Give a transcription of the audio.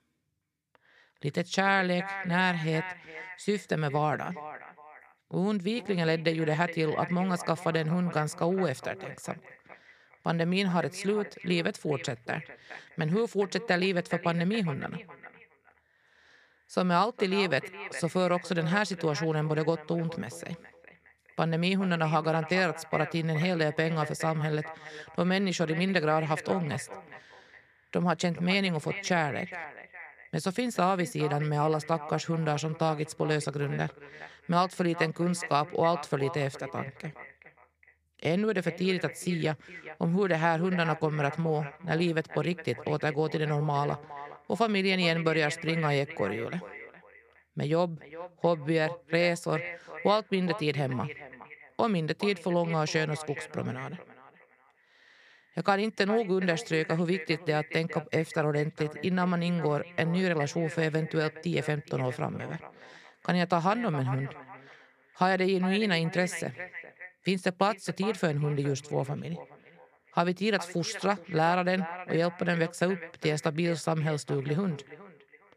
Lite kärlek, närhet, syfte med vardagen. Undvikligen ledde ju det här till att många skaffade en hund ganska oeftertänksamt. Pandemin har ett slut, livet fortsätter. Men hur fortsätter livet för pandemihundarna? Som med allt i livet så för också den här situationen både gott och ont med sig. Pandemihundarna har garanterat sparat in en hel del pengar för samhället då människor i mindre grad haft ångest. De har känt mening och fått kärlek. Men så finns avisidan med alla stackars hundar som tagits på lösa grunder med allt för liten kunskap och allt för lite eftertanke. Ännu är det för tidigt att säga om hur de här hundarna kommer att må när livet på riktigt återgår till det normala och familjen igen börjar springa i ekorjule. Med jobb, hobbyer, resor och allt mindre tid hemma och mindre tid för långa kön- och sköna skogspromenader. Jag kan inte nog understryka hur viktigt det är att tänka efter ordentligt innan man ingår en ny relation för eventuellt 10-15 år framöver. Kan jag ta hand om en hund? Har jag det genuina intresse? Finns det plats och tid för en hund i just vår familj? Har vi tid att fostra, lära den och hjälpa den växa upp till en stabil samhällsduglig hund?